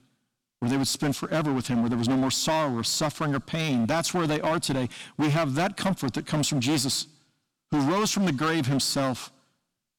where they would spend forever with him, where there was no more sorrow or suffering or pain. That's where they are today. We have that comfort that comes from Jesus, who rose from the grave himself,